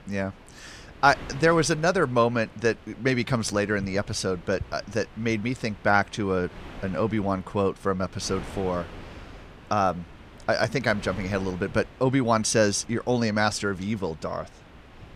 yeah. I, there was another moment that maybe comes later in the episode, but uh, that made me think back to a an Obi Wan quote from Episode Four. Um, I, I think I'm jumping ahead a little bit, but Obi Wan says, "You're only a master of evil, Darth."